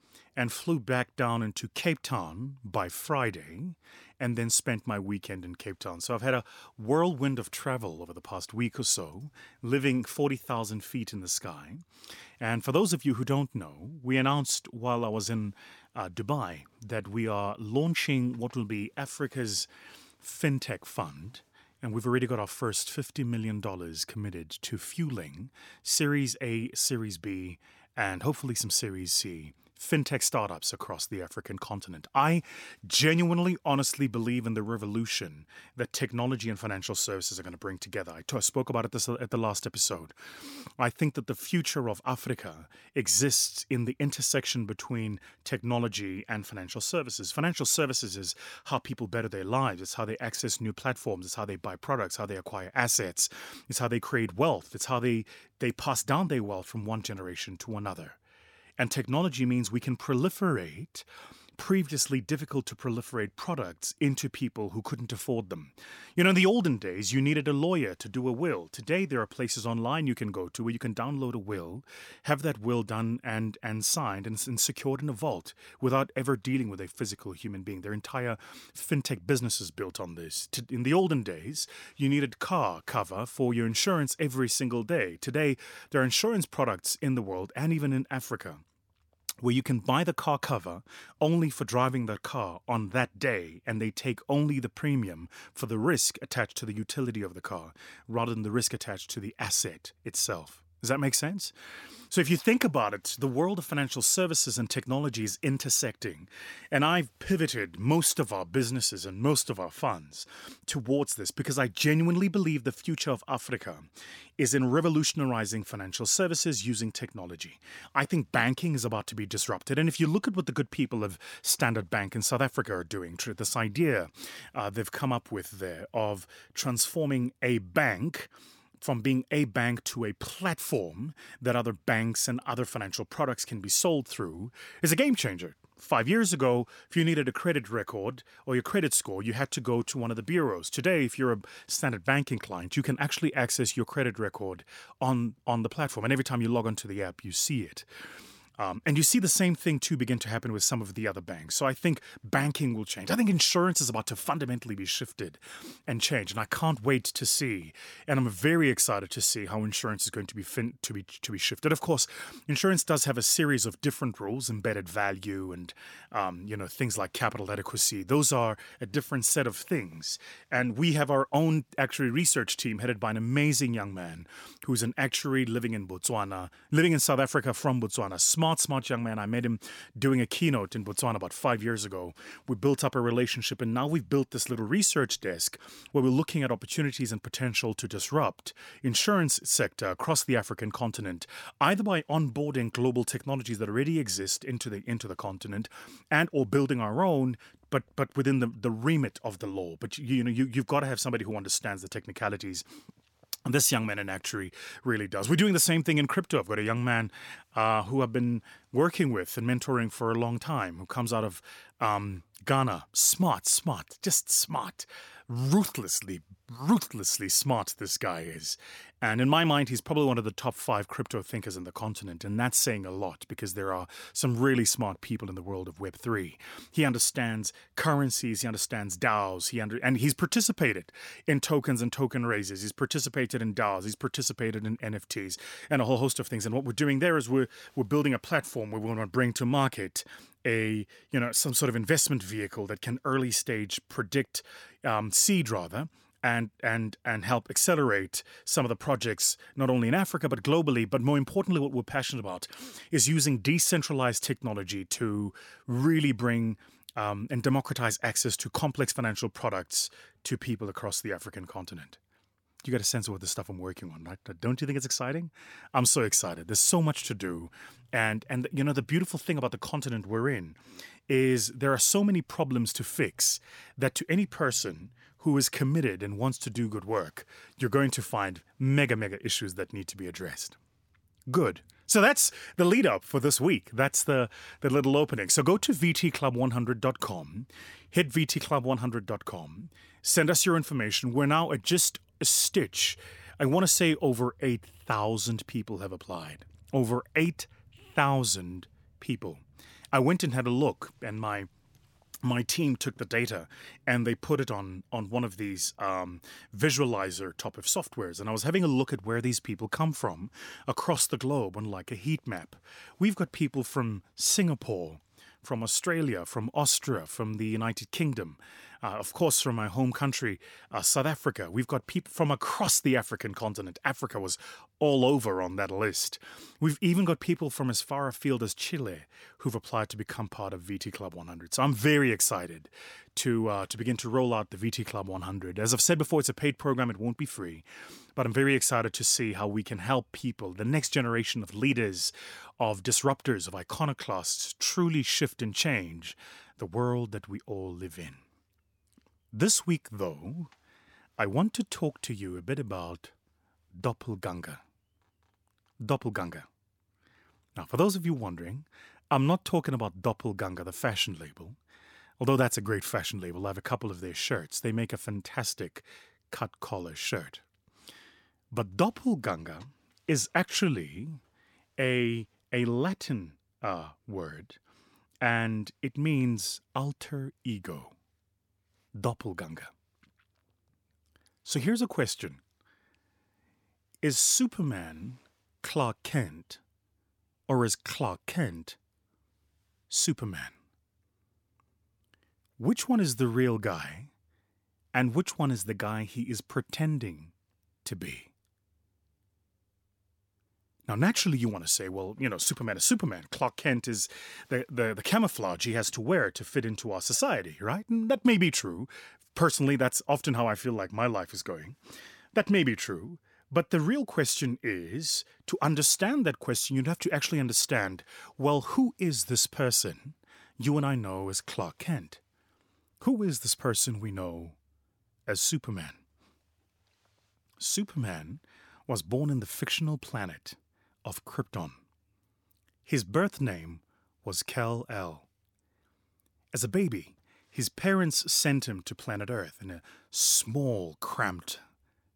And flew back down into Cape Town by Friday and then spent my weekend in Cape Town. So I've had a whirlwind of travel over the past week or so, living 40,000 feet in the sky. And for those of you who don't know, we announced while I was in uh, Dubai that we are launching what will be Africa's fintech fund. And we've already got our first $50 million committed to fueling Series A, Series B, and hopefully some Series C. Fintech startups across the African continent. I genuinely, honestly believe in the revolution that technology and financial services are going to bring together. I talk, spoke about it this, at the last episode. I think that the future of Africa exists in the intersection between technology and financial services. Financial services is how people better their lives, it's how they access new platforms, it's how they buy products, it's how they acquire assets, it's how they create wealth, it's how they, they pass down their wealth from one generation to another. And technology means we can proliferate previously difficult to proliferate products into people who couldn't afford them. You know, in the olden days, you needed a lawyer to do a will. Today, there are places online you can go to where you can download a will, have that will done and, and signed and, and secured in a vault without ever dealing with a physical human being. Their entire fintech business is built on this. In the olden days, you needed car cover for your insurance every single day. Today, there are insurance products in the world and even in Africa. Where you can buy the car cover only for driving the car on that day, and they take only the premium for the risk attached to the utility of the car rather than the risk attached to the asset itself. Does that make sense? So, if you think about it, the world of financial services and technology is intersecting. And I've pivoted most of our businesses and most of our funds towards this because I genuinely believe the future of Africa is in revolutionizing financial services using technology. I think banking is about to be disrupted. And if you look at what the good people of Standard Bank in South Africa are doing, this idea uh, they've come up with there of transforming a bank from being a bank to a platform that other banks and other financial products can be sold through is a game changer 5 years ago if you needed a credit record or your credit score you had to go to one of the bureaus today if you're a Standard Banking client you can actually access your credit record on on the platform and every time you log into the app you see it um, and you see the same thing too begin to happen with some of the other banks. So I think banking will change. I think insurance is about to fundamentally be shifted and change. And I can't wait to see. And I'm very excited to see how insurance is going to be fin- to be to be shifted. Of course, insurance does have a series of different rules, embedded value, and um, you know things like capital adequacy. Those are a different set of things. And we have our own actuary research team headed by an amazing young man who is an actuary living in Botswana, living in South Africa from Botswana. Small Smart, smart young man i met him doing a keynote in botswana about 5 years ago we built up a relationship and now we've built this little research desk where we're looking at opportunities and potential to disrupt insurance sector across the african continent either by onboarding global technologies that already exist into the into the continent and or building our own but but within the, the remit of the law but you, you know you you've got to have somebody who understands the technicalities and this young man in actuary really does. We're doing the same thing in crypto. I've got a young man uh, who I've been working with and mentoring for a long time who comes out of um, Ghana. Smart, smart, just smart. Ruthlessly, ruthlessly smart this guy is. And in my mind he's probably one of the top five crypto thinkers in the continent and that's saying a lot because there are some really smart people in the world of web3 he understands currencies he understands daos he under and he's participated in tokens and token raises he's participated in daos he's participated in nfts and a whole host of things and what we're doing there is we're, we're building a platform where we want to bring to market a you know some sort of investment vehicle that can early stage predict um, seed rather and, and and help accelerate some of the projects not only in Africa but globally. But more importantly, what we're passionate about is using decentralized technology to really bring um, and democratize access to complex financial products to people across the African continent. You get a sense of what the stuff I'm working on, right? Don't you think it's exciting? I'm so excited. There's so much to do, and and you know the beautiful thing about the continent we're in is there are so many problems to fix that to any person who is committed and wants to do good work, you're going to find mega, mega issues that need to be addressed. Good. So that's the lead up for this week. That's the, the little opening. So go to vtclub100.com. Hit vtclub100.com. Send us your information. We're now at just a stitch. I want to say over 8,000 people have applied. Over 8,000 people. I went and had a look and my my team took the data, and they put it on on one of these um, visualizer top of softwares. And I was having a look at where these people come from across the globe, on like a heat map. We've got people from Singapore, from Australia, from Austria, from the United Kingdom. Uh, of course from my home country uh, South Africa we've got people from across the african continent africa was all over on that list we've even got people from as far afield as chile who've applied to become part of vt club 100 so i'm very excited to uh, to begin to roll out the vt club 100 as i've said before it's a paid program it won't be free but i'm very excited to see how we can help people the next generation of leaders of disruptors of iconoclasts truly shift and change the world that we all live in this week, though, I want to talk to you a bit about Doppelganger. Doppelganger. Now, for those of you wondering, I'm not talking about Doppelganger, the fashion label, although that's a great fashion label. I have a couple of their shirts. They make a fantastic cut collar shirt. But Doppelganger is actually a, a Latin uh, word, and it means alter ego. Doppelganger. So here's a question. Is Superman Clark Kent or is Clark Kent Superman? Which one is the real guy and which one is the guy he is pretending to be? Now, naturally, you want to say, well, you know, Superman is Superman. Clark Kent is the, the, the camouflage he has to wear to fit into our society, right? And that may be true. Personally, that's often how I feel like my life is going. That may be true. But the real question is, to understand that question, you'd have to actually understand, well, who is this person you and I know as Clark Kent? Who is this person we know as Superman? Superman was born in the fictional planet. Of Krypton. His birth name was Kel el As a baby, his parents sent him to planet Earth in a small cramped